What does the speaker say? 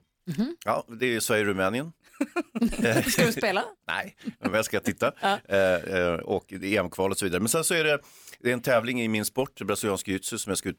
Mm-hmm. Ja, det är Sverige-Rumänien. ska du spela? Nej, men jag ska titta. ja. Och det är EM-kval och så vidare. Men sen så är det, det är en tävling i min sport, brasiliansk jujutsu, som jag ska